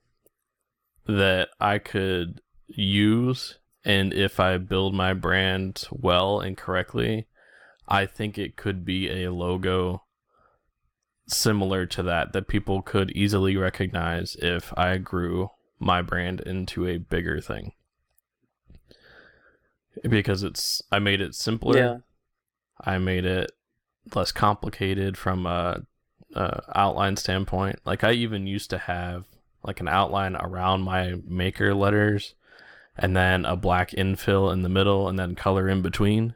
that I could use. And if I build my brand well and correctly, I think it could be a logo similar to that that people could easily recognize if I grew my brand into a bigger thing because it's I made it simpler. Yeah. I made it less complicated from a uh outline standpoint. Like I even used to have like an outline around my maker letters and then a black infill in the middle and then color in between